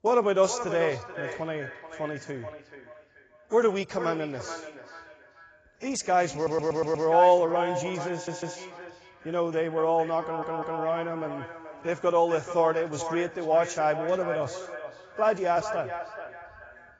What about us today in the 2022? Where do we come in in this? These guys were all around Jesus. You know, they were all knocking around him, and they've got all the authority. It was great to watch, I. But what about us? Glad you asked that.